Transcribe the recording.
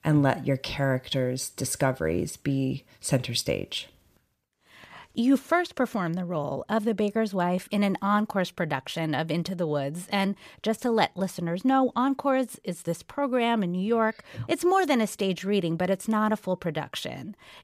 and let your characters' discoveries be center stage. You first performed the role of the baker's wife in an Encores production of Into the Woods. And just to let listeners know, Encores is this program in New York. It's more than a stage reading, but it's not a full production.